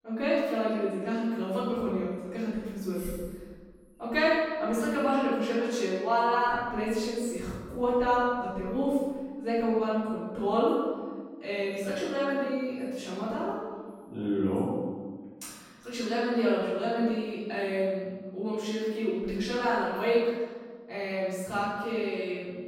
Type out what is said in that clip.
אוקיי? Okay? אפשר להגיד את זה ככה, קרבות מכוניות, ככה תתפסו את זה. אוקיי? Okay? המשחק הבא שאני חושבת שוואלה, פלייסטיישן שיחקו אותה בטירוף, זה כמובן קונטרול. Uh, משחק של רמדי, את שמעת עליו? לא. משחק של רמדי, העולם של רמדי, uh, הוא ממשיך, כאילו, הוא מתקשר לאלן וייק. Uh, משחק uh,